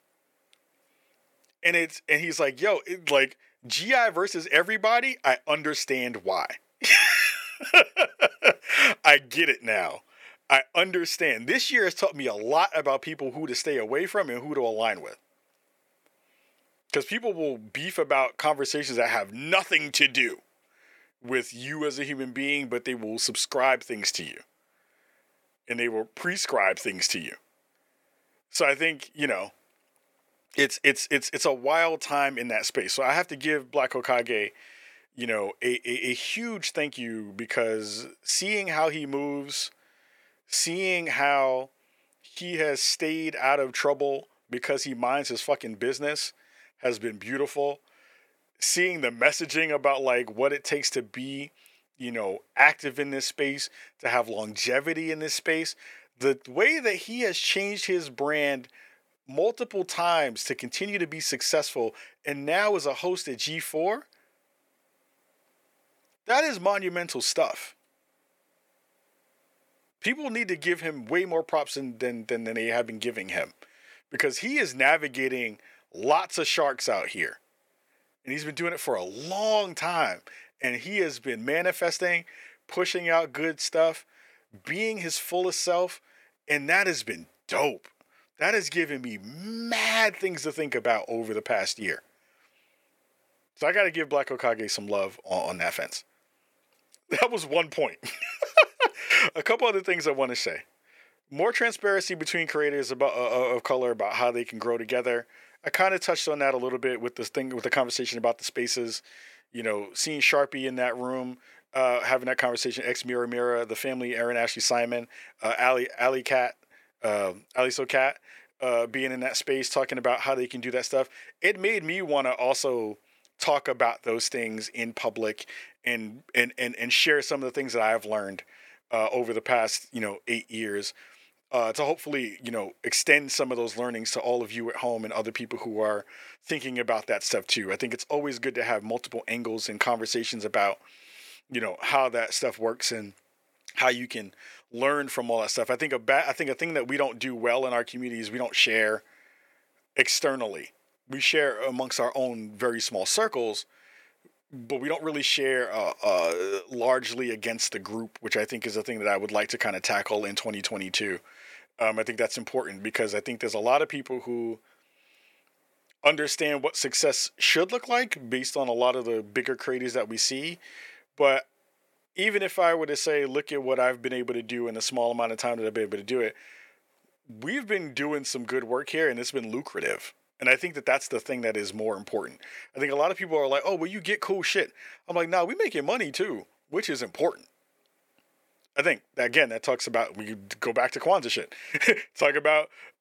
And it's and he's like, yo, it like GI versus everybody. I understand why. I get it now. I understand. This year has taught me a lot about people who to stay away from and who to align with because people will beef about conversations that have nothing to do with you as a human being but they will subscribe things to you and they will prescribe things to you so i think you know it's it's it's it's a wild time in that space so i have to give black okage you know a, a a huge thank you because seeing how he moves seeing how he has stayed out of trouble because he minds his fucking business has been beautiful seeing the messaging about like what it takes to be you know active in this space to have longevity in this space the way that he has changed his brand multiple times to continue to be successful and now is a host at g4 that is monumental stuff people need to give him way more props than than, than they have been giving him because he is navigating lots of sharks out here. And he's been doing it for a long time and he has been manifesting, pushing out good stuff, being his fullest self and that has been dope. That has given me mad things to think about over the past year. So I got to give Black Okage some love on, on that fence. That was one point. a couple other things I want to say. More transparency between creators about uh, of color about how they can grow together. I kind of touched on that a little bit with the thing, with the conversation about the spaces. You know, seeing Sharpie in that room, uh, having that conversation. Ex Mira Mira, the family, Aaron, Ashley, Simon, Ali, uh, Ali Cat, uh, Ali So Cat, uh, being in that space, talking about how they can do that stuff. It made me want to also talk about those things in public, and and and and share some of the things that I've learned uh, over the past, you know, eight years. Uh, to hopefully you know extend some of those learnings to all of you at home and other people who are thinking about that stuff too i think it's always good to have multiple angles and conversations about you know how that stuff works and how you can learn from all that stuff i think a i think a thing that we don't do well in our community is we don't share externally we share amongst our own very small circles but we don't really share uh, uh, largely against the group, which I think is a thing that I would like to kind of tackle in 2022. Um, I think that's important because I think there's a lot of people who understand what success should look like based on a lot of the bigger creators that we see. But even if I were to say, look at what I've been able to do in a small amount of time that I've been able to do it, we've been doing some good work here and it's been lucrative. And I think that that's the thing that is more important. I think a lot of people are like, "Oh, well, you get cool shit." I'm like, "No, we making money too, which is important." I think again, that talks about we go back to Kwanzaa shit. talk about uh